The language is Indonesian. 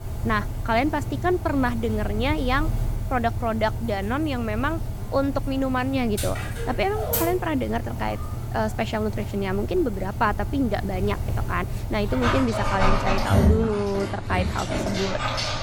Nah kalian pastikan pernah dengernya yang produk-produk Danon yang memang untuk minumannya gitu tapi emang kalian pernah dengar terkait uh, special nutritionnya mungkin beberapa tapi nggak banyak gitu kan nah itu mungkin bisa kalian cari tahu dulu terkait hal tersebut